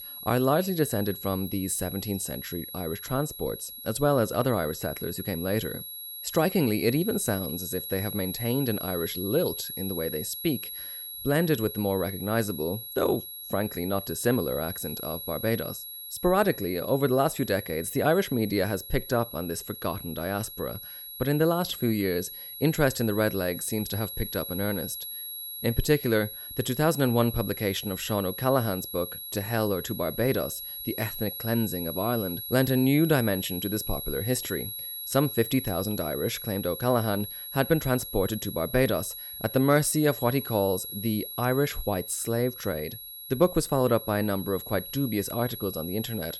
are largely descended from these 17th century Irish transports, as well as other Irish settlers who came later. Strikingly, it even sounds as if they have maintained an Irish lilt in the way they speak. Blended with the more recognisable, though frankly not dissimilar, accent of Barbados. Sporadically, over the last few decades, the Irish media has picked up on this forgotten diaspora, but in the last few years, interest in the red legs seems to have picked up in earnest. In particular, the 2001 publication of Sean O'Callaghan's book, To Hell or to Barbados The Ethnic Cleansing of Ireland, lent a new dimension to this popular history some 50000 irish claimed o'callaghan had been transported to barbados at the mercy of what he calls the irish white slave trade the book was followed up by a number of quite dubious articles on the internet